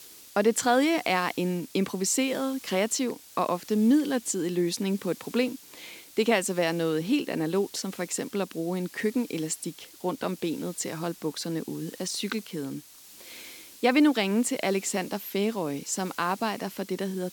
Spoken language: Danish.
Og det tredje er en improviseret, kreativ og ofte midlertidig løsning på et problem. Det kan altså være noget helt analogt, som for eksempel at bruge en køkkenelastik rundt om benet til at holde bukserne ude af cykelkæden. Jeg vil nu ringe til Alexander Færøy, som arbejder for det der hedder